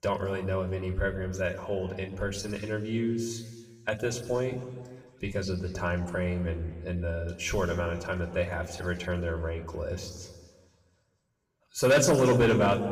don't really know of any programs that hold in-person interviews at this point because of the time frame and, and the short amount of time that they have to return their rank lists. So that's a little bit about